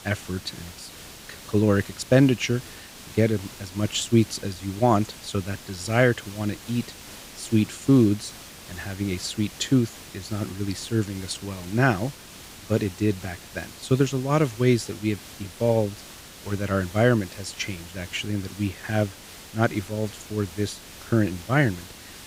Effort and ex- caloric expenditure, get as much sweets as you want. So, that desire to want to eat sweet foods and having a sweet tooth is not really serving us well now, but it did back then. So, there's a lot of ways that we have evolved or that our environment has changed, actually, and that we have not evolved for this current environment,